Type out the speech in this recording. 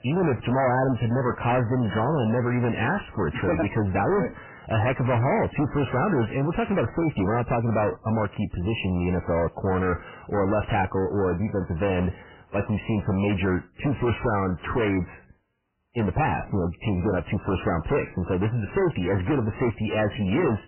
even if Jamal Adams had never caused any drama and never even asked for a trade, yeah, because that was right. a heck of a haul. Two first rounders. And we're talking about a safety. We're not talking about a marquee position in the NFL, a corner or a left tackle or a defensive end, like we've seen some major two first round trades in the past. You know, teams giving up two first round picks. And so this is a safety, as good of a safety as he is.